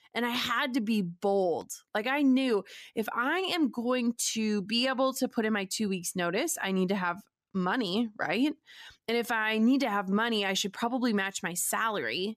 and I had to be bold. Like, I knew if I am going to be able to put in my two weeks' notice, I need to have money, right? And if I need to have money, I should probably match my salary.